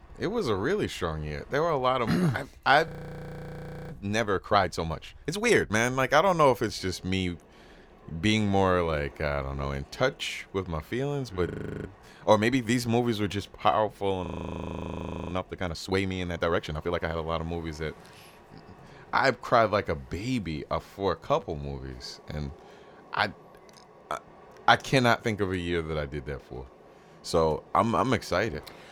It was a really strong year. There were a lot of. I, I've never cried so much. It's weird, man. Like I don't know if it's just me. Being more like I don't know in touch with my feelings, but or maybe these movies were just powerful enough to kind of sway me in that direction. I feel like I had a lot of movies that I've cried like a baby of for a couple movies, and I, I I cannot think of a year that I did that for. So I'm I'm excited.